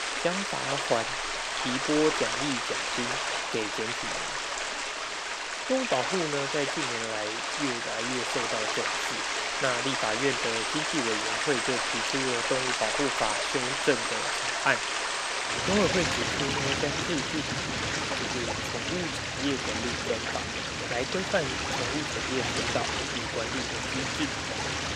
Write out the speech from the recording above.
，将罚款、提拨奖励奖金给检举人。动物保护呢，在近年来越来越受到重视。那立法院的经济委员会就提出了动物保护法修正的草案。农委会指出呢，将制定就是宠物产业管理专法，来规范宠物产业辅导与管理的机制